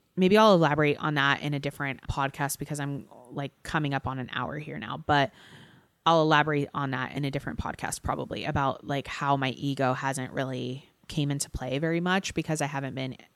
Maybe I'll elaborate on that in a different podcast because I'm like coming up on an hour here now, but I'll elaborate on that in a different podcast probably about like how my ego hasn't really came into play very much because I haven't been